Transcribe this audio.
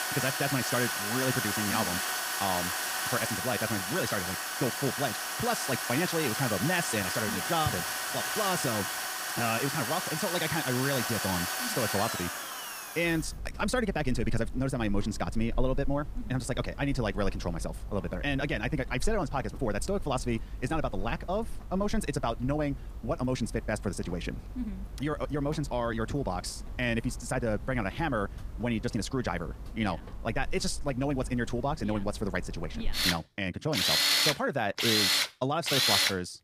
because that's that's when I started really producing the album um, for Essence of Life that's when I really started to, like go full fledged plus like financially it was kind of a mess and I started a new yeah. job and blah blah blah so uh, it was kind of rough and so like I kind of I really dipped on mm-hmm. stoic philosophy and I, I'm starting to get back into it because I've noticed that my emotions got to me a little bit more, mm-hmm. and I'm just like, okay, I need to like really control myself a little bit better. And again, I think I, I've said it on this podcast before that Stoic philosophy is not about the lack of emotions; it's about knowing what emotions fit best for the situation. Mm-hmm. Your uh, your emotions are your toolbox, and if you decide to bring out a hammer when you just need a screwdriver, you yeah. know like that it's just like knowing what's in your toolbox and knowing yeah. what's for the right situation yeah you know and controlling yourself so part of that is a lot of stoic philosophers